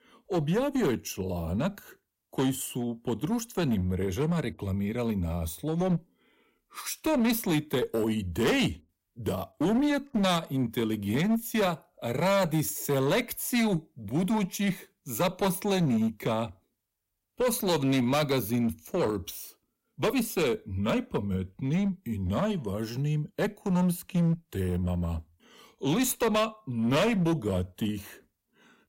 objavio je članak koji su po društvenim mrežama reklamirali naslovom Što mislite o ideji da umjetna inteligencija radi selekciju budućih zaposlenika? Poslovni magazin Forbes bavi se najpametnijim i najvažnijim ekonomskim temama listama najbogatijih.